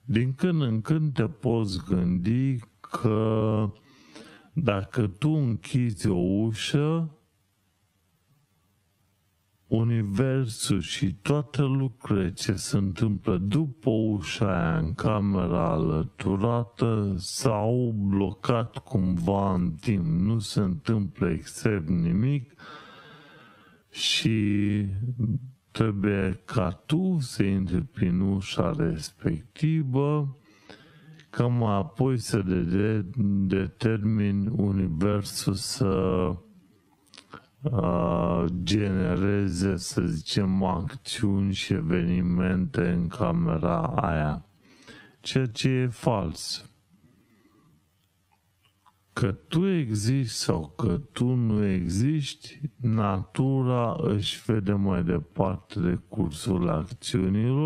Din când în când te poți gândi că dacă tu închizi o ușă, universul și toate lucrurile ce se întâmplă după ușa aia în camera alăturată s-au blocat cumva în timp, nu se întâmplă extrem nimic și trebuie ca tu să intri prin ușa respectivă, ca mai apoi să determin universul să genereze, să zicem, acțiuni și evenimente în camera aia. Ceea ce e fals. Că tu existi sau că tu nu existi, natura își vede mai departe de cursul